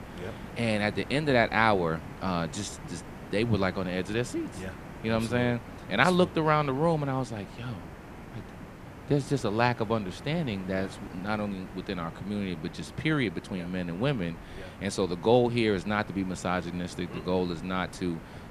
Yep. And at the end of that hour, uh, just, just they were like on the edge of their seats. Yeah. You know absolutely. what I'm saying? And absolutely. I looked around the room, and I was like, "Yo, like." The, there's just a lack of understanding that's yeah. w- not only within our community but just period between yeah. men and women, yeah. and so the goal here is not to be misogynistic. Mm-hmm. The goal is not to, uh,